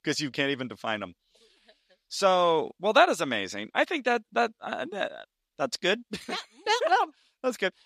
you can't even define them. So, well that is amazing. I think that that, uh, that that's good. That's good. Uh,